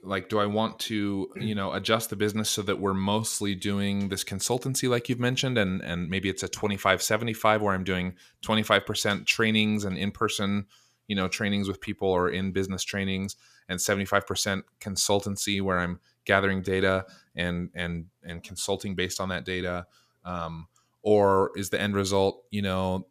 like do i want to you know adjust the business so that we're mostly doing this consultancy like you've mentioned and and maybe it's a 25 75 where i'm doing 25% trainings and in-person you know, trainings with people or in business trainings, and seventy-five percent consultancy where I'm gathering data and and and consulting based on that data. Um, or is the end result you know